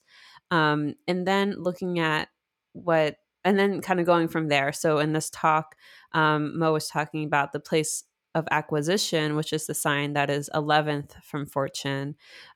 Um, and then looking at what, and then kind of going from there. So, in this talk, um, Mo was talking about the place. Of acquisition, which is the sign that is 11th from fortune.